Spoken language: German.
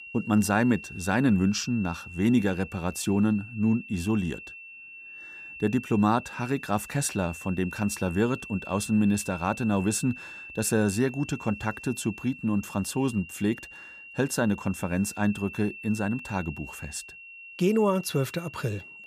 und man sei mit seinen Wünschen nach weniger Reparationen nun isoliert. Der Diplomat Harry Graf Kessler, von dem Kanzler Wirth und Außenminister Rathenau wissen, dass er sehr gute Kontakte zu Briten und Franzosen pflegt, hält seine Konferenzeindrücke in seinem Tagebuch fest. Genua, 12. April.